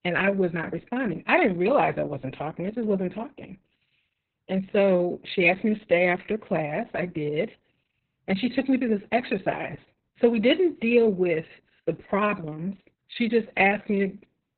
and I was not responding. I didn't realize I wasn't talking, I just wasn't talking. And so she asked me to stay after class. I did. And she took me through this exercise. So we didn't deal with the problems. She just asked me to,